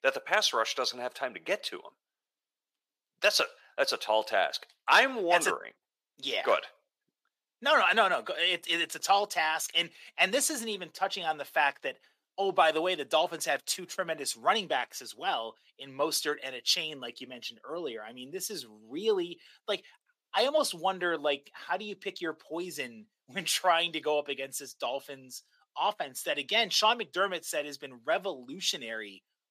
that the pass rush doesn't have time to get to him. That's a that's a tall task. I'm wondering. A, yeah. Good. No, no, no, no. It, it, it's a tall task, and and this isn't even touching on the fact that. Oh, by the way, the Dolphins have two tremendous running backs as well in Mostert and a chain, like you mentioned earlier. I mean, this is really like I almost wonder like, how do you pick your poison when trying to go up against this Dolphins offense? That again, Sean McDermott said has been revolutionary